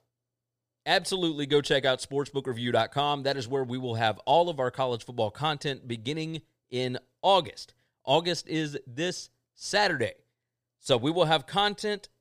Absolutely, go check out sportsbookreview.com. That is where we will have all of our college football content beginning in August. August is this Saturday. So we will have content